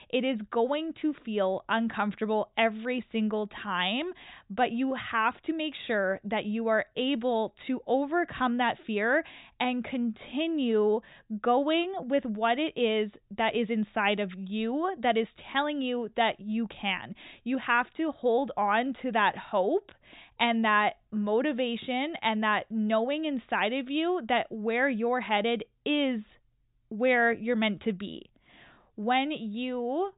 it is going to feel uncomfortable. Every single time, but you have to make sure that you are able to overcome that fear and continue going with what it is that is inside of you that is telling you that you can. You have to hold on to that hope and that motivation and that knowing inside of you that where you're headed is where you're meant to be. When you